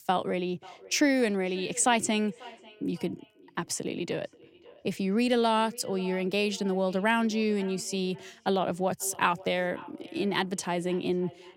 felt really true and really exciting, you could absolutely do it. If you read a lot or you're engaged in the world around you and you see a lot of what's out there in advertising, in